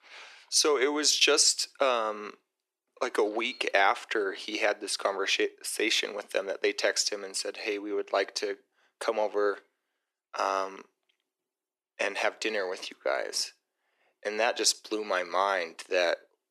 So it was just um like a week after he had this conversation with them that they text him and said, "Hey, we would like to come over um and have dinner with you guys." And that just blew my mind that